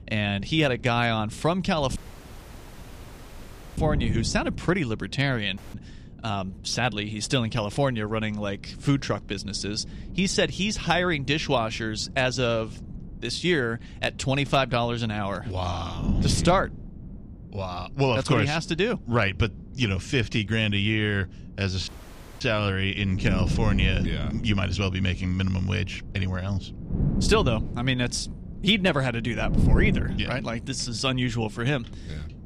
and he had a guy on from California who sounded pretty libertarian. Um, sadly, he's still in California running like food truck businesses. He said he's hiring dishwashers as of this year at $25 an hour. Wow. To mm. start. Wow. Well, that's of course. That's what he has to do. Right. But, you know, 50 grand a year as a salary in California, yeah. you might as well be making minimum wage anywhere else. Still, though, I mean, that's he'd never had to do that before either. Yeah. Right? Like, this is unusual for him.